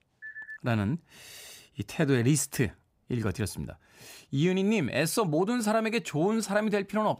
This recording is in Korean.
이 태도의 리스트 읽어드렸습니다. 이윤희님, 애써 모든 사람에게 좋은 사람이 될 필요는